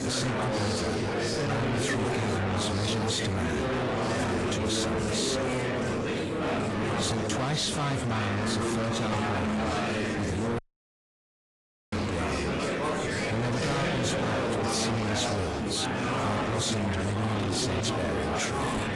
the sacred river, ran through caverns measureless to man down to a sunless sea. So twice five miles of fertile ground with walls girdled round. And there were gardens bright with sinuous rills, where blossomed many an incense bearing tree.